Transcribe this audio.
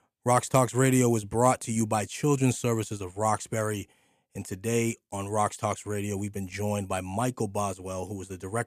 Rocks Talks Radio is brought to you by Children's Services of Roxbury. And today on Rocks Talks Radio, we've been joined by Michael Boswell, who is the